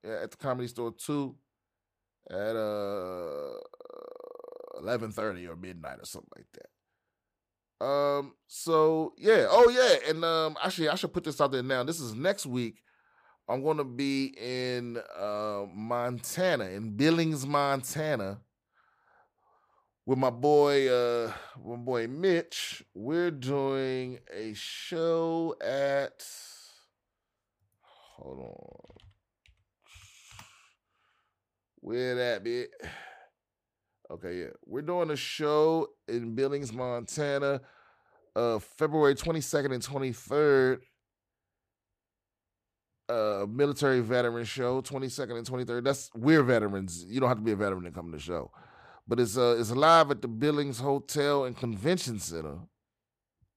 yeah, at the Comedy Store 2 at uh. Eleven thirty or midnight or something like that. Um So yeah, oh yeah, and um, actually, I should put this out there now. This is next week. I'm gonna be in uh, Montana, in Billings, Montana, with my boy, Uh my boy Mitch. We're doing a show at. Hold on, where that bit okay yeah we're doing a show in billings montana uh february 22nd and 23rd uh military veteran show 22nd and 23rd that's we're veterans you don't have to be a veteran to come to the show but it's uh it's live at the billings hotel and convention center um